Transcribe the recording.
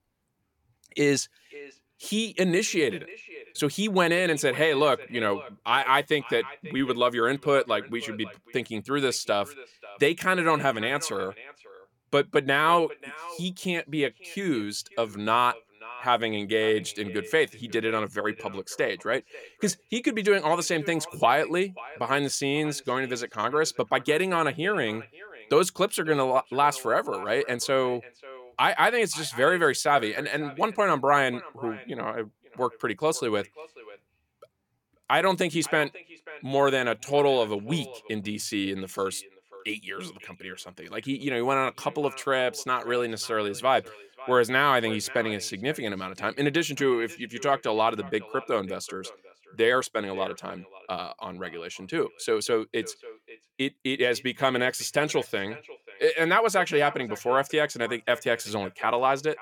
is, he initiated it so he went in and said hey look you know I, I think that we would love your input like we should be thinking through this stuff they kind of don't have an answer but but now he can't be accused of not having engaged in good faith he did it on a very public stage right because he could be doing all the same things quietly behind the scenes going to visit congress but by getting on a hearing those clips are going to last forever right and so I, I think it's just very, very savvy. and and one point on Brian who you know I worked pretty closely with, I don't think he spent more than a total of a week in DC in the first eight years of the company or something. like he you know he went on a couple of trips, not really necessarily his vibe. whereas now I think he's spending a significant amount of time. in addition to if, if you talk to a lot of the big crypto investors, they are spending a lot of time uh, on regulation too. So so it's it, it has become an existential thing and that was actually happening before FTX and I think FTX has only catalyzed it